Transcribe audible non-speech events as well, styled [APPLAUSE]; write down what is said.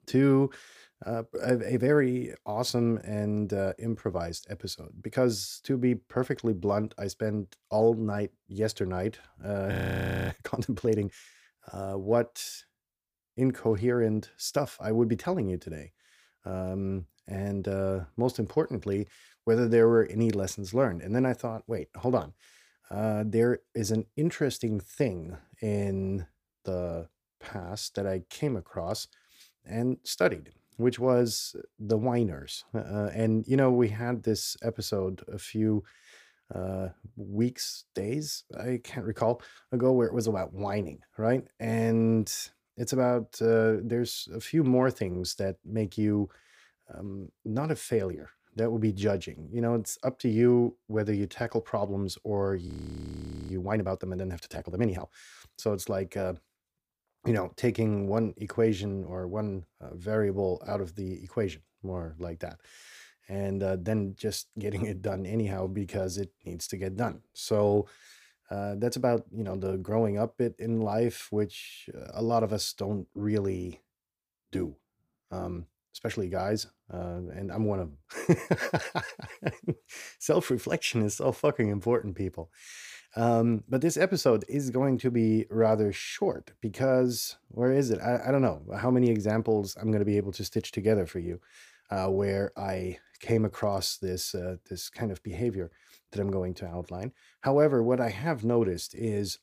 to uh, a, a very awesome and uh, improvised episode. Because to be perfectly blunt, I spent all night yesternight uh, [LAUGHS] contemplating uh, what. Incoherent stuff I would be telling you today. Um, and uh, most importantly, whether there were any lessons learned. And then I thought, wait, hold on. Uh, there is an interesting thing in the past that I came across and studied, which was the whiners. Uh, and, you know, we had this episode a few uh weeks, days, I can't recall, ago where it was about whining, right? And it's about uh, there's a few more things that make you um, not a failure that would be judging. You know, it's up to you whether you tackle problems or you whine about them and then have to tackle them anyhow. So it's like, uh, you know, taking one equation or one uh, variable out of the equation, more like that, and uh, then just getting it done anyhow because it needs to get done. So. Uh, that's about you know the growing up bit in life, which a lot of us don't really do, um, especially guys, uh, and I'm one of them. [LAUGHS] Self-reflection is so fucking important people. Um, but this episode is going to be rather short because where is it? I, I don't know how many examples I'm gonna be able to stitch together for you. Uh, where I came across this uh, this kind of behavior that I'm going to outline. However, what I have noticed is